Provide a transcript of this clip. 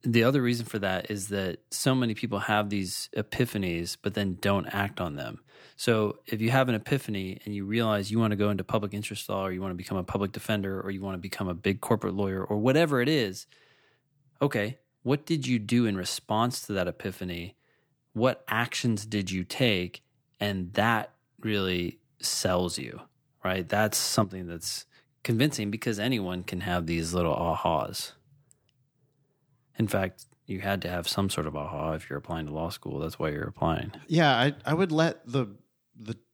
The other reason for that is that so many people have these epiphanies, but then don't act on them. So if you have an epiphany and you realize you want to go into public interest law or you want to become a public defender or you want to become a big corporate lawyer or whatever it is. Okay. What did you do in response to that epiphany? What actions did you take? And that really sells you, right? That's something that's convincing because anyone can have these little ahas. In fact, you had to have some sort of aha if you're applying to law school. That's why you're applying. Yeah, I I would let the the